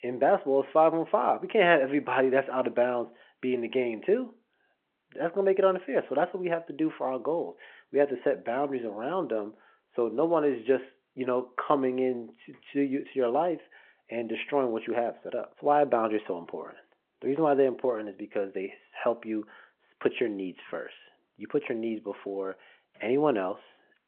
In basketball, it's five on five. We can't have everybody that's out of bounds being in the game too. That's gonna make it unfair. So that's what we have to do for our goals. We have to set boundaries around them so no one is just you know coming into to you to your life and destroying what you have set up so why boundaries so important the reason why they're important is because they help you put your needs first you put your needs before anyone else